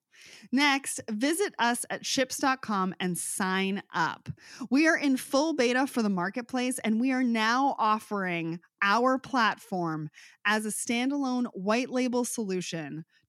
next visit us at ships.com and sign up we are in full beta for the marketplace and we are now offering our platform as a standalone white label solution